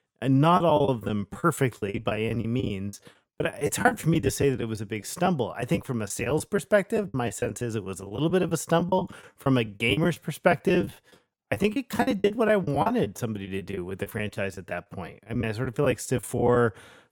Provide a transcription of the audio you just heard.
and not all of them perfectly by any means but it's hard for me to say that it was a big stumble. I think from a sales perspective, my sense is it was a little bit of a stumble. From a gamer's perspective, I think it kind of did what I wanted somebody to do with the franchise at that point. I mean, I sort of feel like Civ 4